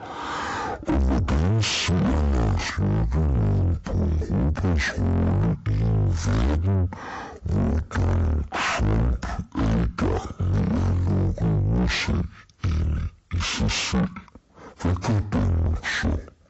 Og hvordan ser Lars Løkkemund på Europas rolle i en verden, hvor Donald Trump er i gang med at lukke USA ind i sig selv? Hvad gør Danmark så?